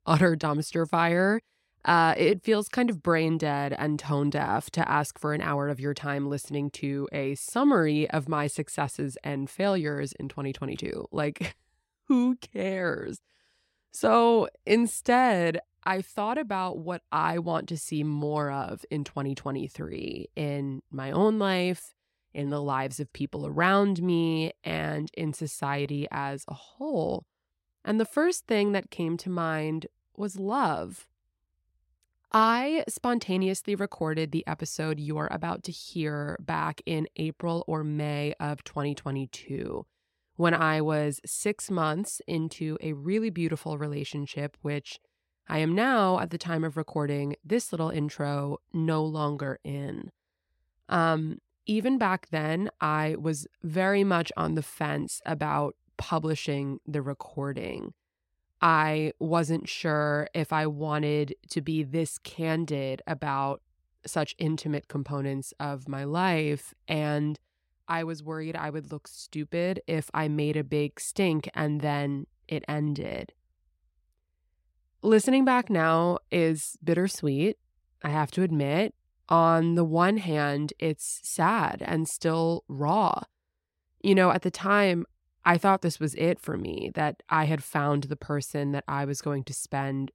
utter dumpster fire, uh, it feels kind of brain dead and tone deaf to ask for an hour of your time listening to a summary of my successes and failures in 2022. Like, who cares? So instead, I thought about what I want to see more of in 2023 in my own life in the lives of people around me and in society as a whole and the first thing that came to mind was love i spontaneously recorded the episode you're about to hear back in april or may of 2022 when i was 6 months into a really beautiful relationship which i am now at the time of recording this little intro no longer in um even back then, I was very much on the fence about publishing the recording. I wasn't sure if I wanted to be this candid about such intimate components of my life, and I was worried I would look stupid if I made a big stink and then it ended. Listening back now is bittersweet, I have to admit on the one hand it's sad and still raw you know at the time i thought this was it for me that i had found the person that i was going to spend